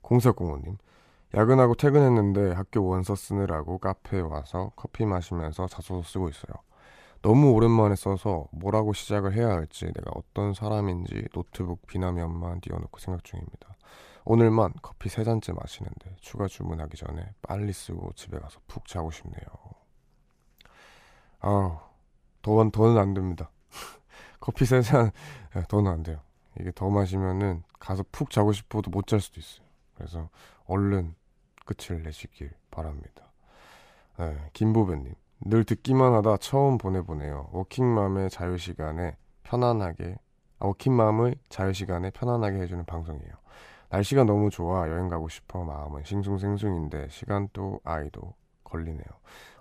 공석공원님, 야근하고 퇴근했는데 학교 원서 쓰느라고 카페에 와서 커피 마시면서 자소서 쓰고 있어요. 너무 오랜만에 써서 뭐라고 시작을 해야 할지 내가 어떤 사람인지 노트북 비나면만 띄워놓고 생각 중입니다. 오늘만 커피 세 잔째 마시는데 추가 주문하기 전에 빨리 쓰고 집에 가서 푹 자고 싶네요. 아, 더 더는 안 됩니다. 커피 세잔 더는 안 돼요. 이게 더 마시면은 가서 푹 자고 싶어도 못잘 수도 있어요. 그래서 얼른 끝을 내시길 바랍니다. 네, 김보배님늘 듣기만 하다 처음 보내보네요. 워킹맘의 자유 시간에 편안하게 아, 워킹맘의 자유 시간에 편안하게 해주는 방송이에요. 날씨가 너무 좋아 여행 가고 싶어 마음은 싱숭생숭 인데 시간도 아이도 걸리네요